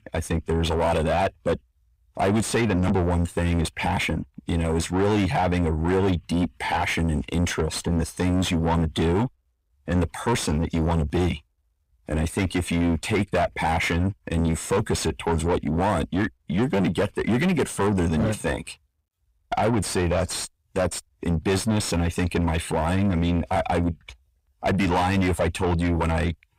I think there's a lot of that. But I would say the number one thing is passion, you know, is really having a really deep passion and interest in the things you want to do. And the person that you want to be. And I think if you take that passion and you focus it towards what you want, you're you're gonna get there. You're gonna get further than right. you think. I would say that's that's in business and I think in my flying. I mean, I, I would I'd be lying to you if I told you when I